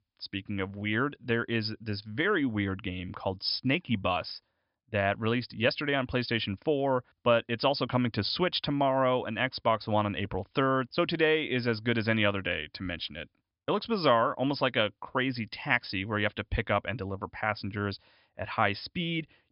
speaking of weird there is this very weird game called snaky bus that released yesterday on PlayStation 4, but it's also coming to Switch tomorrow and Xbox One on April 3rd. So today is as good as any other day to mention it. It looks bizarre, almost like a crazy taxi where you have to pick up and deliver passengers at high speed